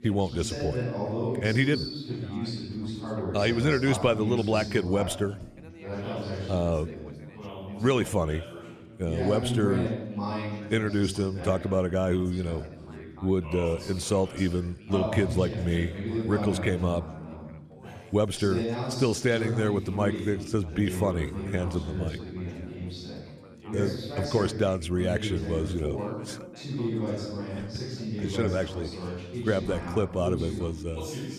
He won't disappoint. And he didn't. Uh, he was introduced by the little black kid, Webster. Uh, really funny. Uh, Webster introduced him, talked about a guy who, you know, would uh, insult even little kids like me rickles came up webster still standing there with the mic says be funny and hands him the mic uh, of course don's reaction was you know i should have actually grabbed that clip out of it was uh,